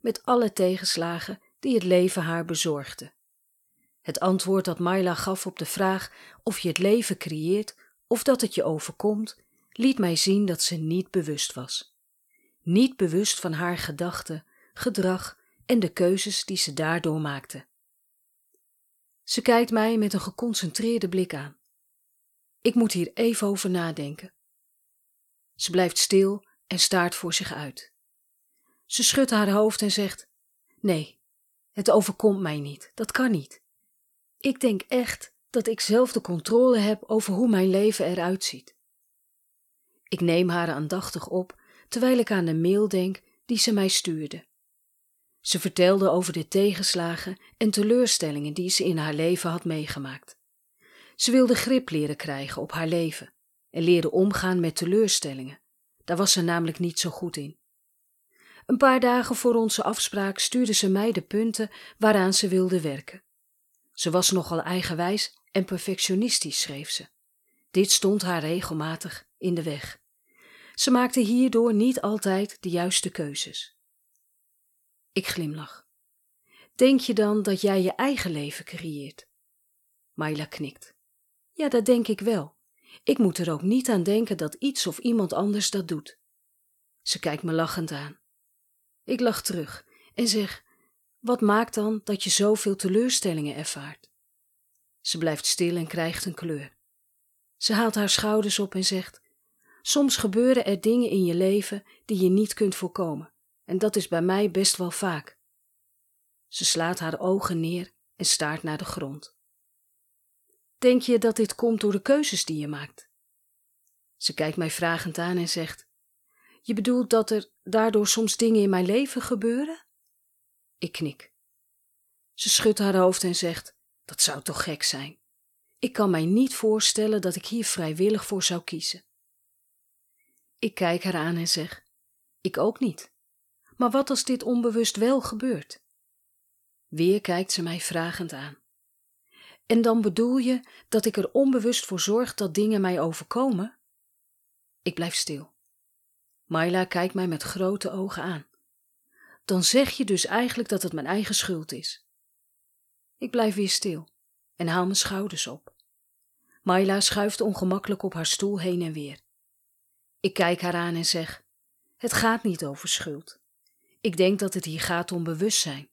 met alle tegenslagen die het leven haar bezorgde. Het antwoord dat Mayla gaf op de vraag of je het leven creëert of dat het je overkomt, liet mij zien dat ze niet bewust was. Niet bewust van haar gedachten, gedrag en de keuzes die ze daardoor maakte. Ze kijkt mij met een geconcentreerde blik aan. Ik moet hier even over nadenken. Ze blijft stil en staart voor zich uit. Ze schudt haar hoofd en zegt: Nee, het overkomt mij niet, dat kan niet. Ik denk echt dat ik zelf de controle heb over hoe mijn leven eruit ziet. Ik neem haar aandachtig op terwijl ik aan de mail denk die ze mij stuurde. Ze vertelde over de tegenslagen en teleurstellingen die ze in haar leven had meegemaakt. Ze wilde grip leren krijgen op haar leven en leren omgaan met teleurstellingen. Daar was ze namelijk niet zo goed in. Een paar dagen voor onze afspraak stuurde ze mij de punten waaraan ze wilde werken. Ze was nogal eigenwijs en perfectionistisch, schreef ze. Dit stond haar regelmatig in de weg. Ze maakte hierdoor niet altijd de juiste keuzes. Ik glimlach. Denk je dan dat jij je eigen leven creëert? Maila knikt. Ja, dat denk ik wel. Ik moet er ook niet aan denken dat iets of iemand anders dat doet. Ze kijkt me lachend aan. Ik lach terug en zeg: Wat maakt dan dat je zoveel teleurstellingen ervaart? Ze blijft stil en krijgt een kleur. Ze haalt haar schouders op en zegt: Soms gebeuren er dingen in je leven die je niet kunt voorkomen. En dat is bij mij best wel vaak. Ze slaat haar ogen neer en staart naar de grond. Denk je dat dit komt door de keuzes die je maakt? Ze kijkt mij vragend aan en zegt: Je bedoelt dat er daardoor soms dingen in mijn leven gebeuren? Ik knik. Ze schudt haar hoofd en zegt: Dat zou toch gek zijn? Ik kan mij niet voorstellen dat ik hier vrijwillig voor zou kiezen. Ik kijk haar aan en zeg: Ik ook niet. Maar wat als dit onbewust wel gebeurt? Weer kijkt ze mij vragend aan. En dan bedoel je dat ik er onbewust voor zorg dat dingen mij overkomen? Ik blijf stil. Maila kijkt mij met grote ogen aan. Dan zeg je dus eigenlijk dat het mijn eigen schuld is. Ik blijf weer stil en haal mijn schouders op. Maila schuift ongemakkelijk op haar stoel heen en weer. Ik kijk haar aan en zeg: Het gaat niet over schuld. Ik denk dat het hier gaat om bewustzijn.